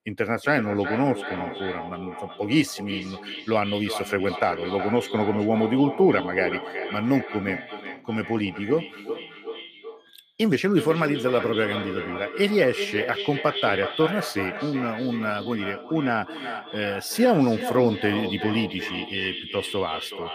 internazionale non lo conoscono ancora, pochissimi lo hanno visto frequentato, lo conoscono come uomo di cultura, magari, ma non come, come politico, invece lui formalizza la propria candidatura e riesce a compattare attorno a sé un, un, come dire, una, eh, sia un fronte di politici eh, piuttosto vasto,